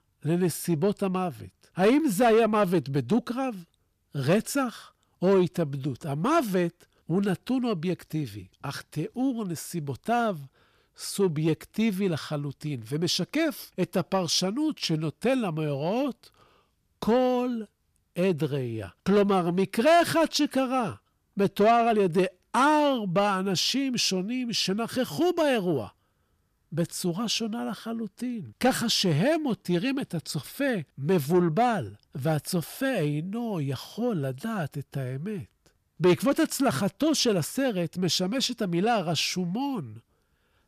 לנסיבות המוות. האם זה היה מוות בדו-קרב? רצח או התאבדות. המוות הוא נתון אובייקטיבי, אך תיאור נסיבותיו סובייקטיבי לחלוטין, ומשקף את הפרשנות שנותן למאורעות כל עד ראייה. כלומר, מקרה אחד שקרה מתואר על ידי ארבע אנשים שונים שנכחו באירוע. בצורה שונה לחלוטין, ככה שהם מותירים את הצופה מבולבל והצופה אינו יכול לדעת את האמת. בעקבות הצלחתו של הסרט משמשת המילה רשומון